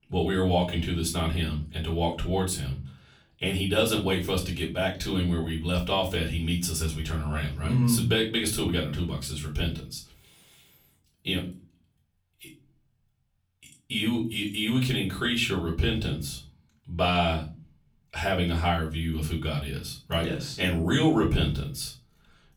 what we are walking to that's not Him, and to walk towards Him. And He doesn't wait for us to get back to Him where we left off at. He meets us as we turn around. Right. Mm-hmm. So the big, biggest tool we got in our toolbox is repentance. You know, you you, you can increase your repentance by. Having a higher view of who God is, right? Yes. And real repentance,